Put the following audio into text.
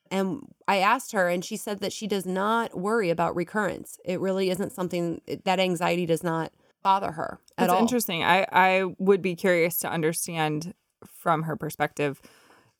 And I asked her, and she said that she does not worry about recurrence. It really isn't something that anxiety does not bother her at That's all. That's interesting. I, I would be curious to understand from her perspective